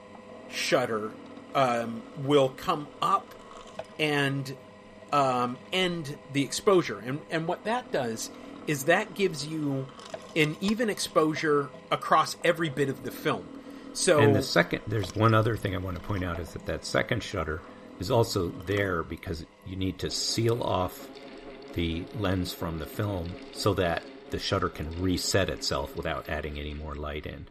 shutter um, will come up and um, end the exposure. And, and what that does is that gives you an even exposure across every bit of the film. So, and the second, there's one other thing I want to point out is that that second shutter is also there because you need to seal off the lens from the film so that the shutter can reset itself without adding any more light in